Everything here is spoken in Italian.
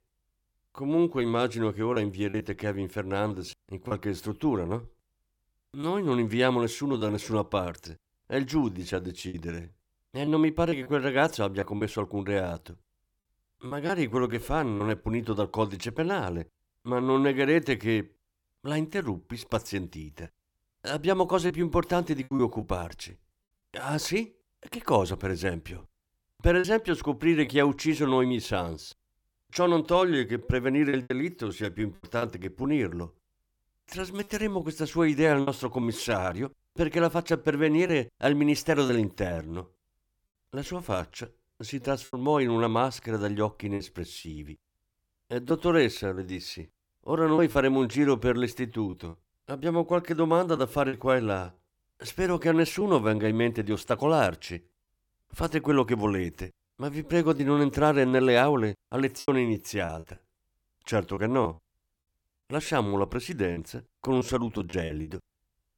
Comunque immagino che ora invierete Kevin Fernandez in qualche struttura, no? Noi non inviamo nessuno da nessuna parte, è il giudice a decidere. E non mi pare che quel ragazzo abbia commesso alcun reato. Magari quello che fa non è punito dal codice penale, ma non negherete che... La interruppi, spazientita. Abbiamo cose più importanti di cui occuparci. Ah sì? Che cosa, per esempio? Per esempio scoprire chi ha ucciso Noemi Sans. Ciò non toglie che prevenire il delitto sia più importante che punirlo. Trasmetteremo questa sua idea al nostro commissario perché la faccia pervenire al Ministero dell'Interno. La sua faccia... Si trasformò in una maschera dagli occhi inespressivi. Dottoressa, le dissi, ora noi faremo un giro per l'istituto. Abbiamo qualche domanda da fare qua e là. Spero che a nessuno venga in mente di ostacolarci. Fate quello che volete, ma vi prego di non entrare nelle aule a lezione iniziata. Certo che no. Lasciamo la presidenza con un saluto gelido.